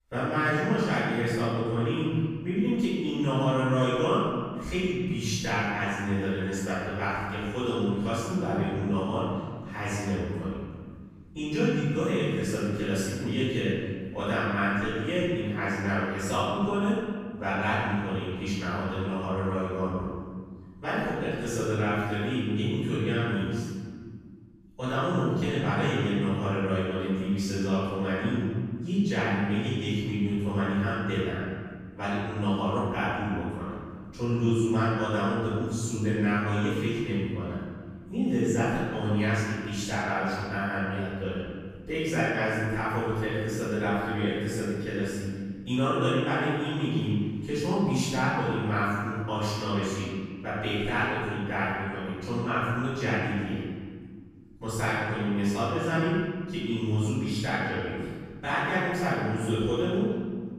و مجموعش اگه حساب بکنیم میبینیم که این ناهار رایگان خیلی بیشتر هزینه داره نسبت به وقتی که خودمون میخواستیم برای اون ناهار هزینه بکنیم اینجا دیدگاه اقتصاد کلاسیک میگه که آدم منطقیه این هزینه رو حساب میکنه و رد میکنه این پیشنهاد نهار رایگان رو ولی خب اقتصاد رفتاری میگه اینطوری هم نیست آدم ممکنه برای یه نهار رایگان دیویس هزار تومنی یه جریمه یک میلیون تومانی هم بدن ولی اون نهار رو قبول بکنن چون لزوما آدم به اون سود نهایی فکر نمی کنن. این لذت آنی است که بیشتر براشون اهمیت داره بگذاریم از این تفاوت اقتصاد رفتاری و اقتصاد کلاسیک اینا رو داریم برای این میگیم که شما بیشتر با این مفهوم آشنا بشید و بهتر بتونید درک بکنید چون مفهوم جدیدیه ما سعی میکنیم مثال بزنیم که این موضوع بیشتر جا بیفته برگردیم سر موضوع خودمون